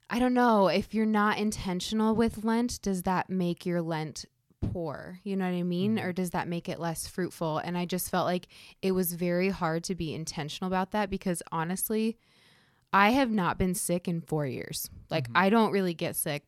I don't know. If you're not intentional with Lent, does that make your Lent poor? You know what I mean? Mm. Or does that make it less fruitful? And I just felt like it was very hard to be intentional about that because honestly, I have not been sick in four years. Like, mm-hmm. I don't really get sick,